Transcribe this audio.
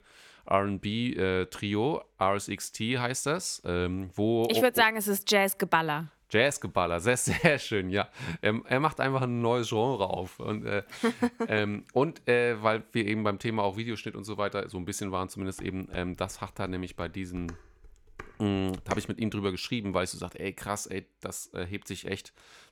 RB äh, Trio, RSXT heißt das, ähm, wo... Ich würde oh, sagen, oh, es ist Jazz-Geballer. Jazzgeballer, sehr, sehr schön, ja. Er macht einfach ein neues Genre auf. Und, äh, ähm, und äh, weil wir eben beim Thema auch Videoschnitt und so weiter so ein bisschen waren, zumindest eben, ähm, das hat er nämlich bei diesen, mh, da habe ich mit ihm drüber geschrieben, weil du so sagt, ey, krass, ey, das äh, hebt sich echt